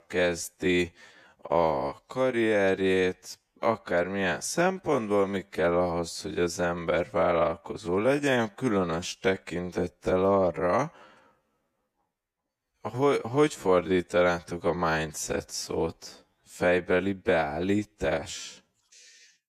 kezdi a karrierjét, akár milyen szempontból mi kell ahhoz, hogy az ember vállalkozó legyen, különös tekintettel arra, hogy, hogy fordítanátok a mindset szót? Fejbeli beállítás?